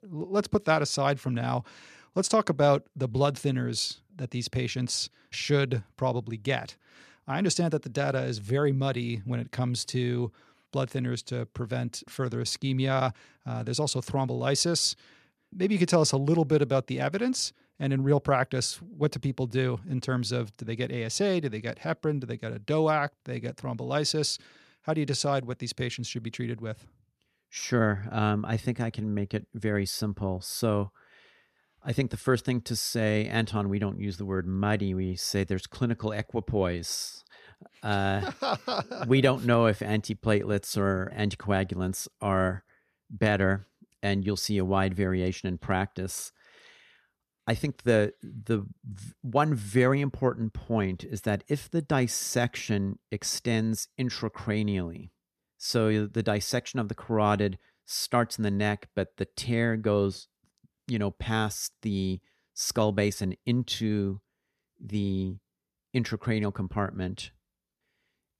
l- let's put that aside for now. Let's talk about the blood thinners that these patients should probably get. I understand that the data is very muddy when it comes to blood thinners to prevent further ischemia. Uh, there's also thrombolysis. Maybe you could tell us a little bit about the evidence and in real practice, what do people do in terms of do they get ASA, do they get heparin, do they get a DOAC, do they get thrombolysis? How do you decide what these patients should be treated with? Sure. Um, I think I can make it very simple. So, I think the first thing to say, Anton, we don't use the word mighty. We say there's clinical equipoise. Uh, we don't know if antiplatelets or anticoagulants are better, and you'll see a wide variation in practice. I think the, the one very important point is that if the dissection extends intracranially, so the dissection of the carotid starts in the neck, but the tear goes, you know, past the skull base and into the intracranial compartment,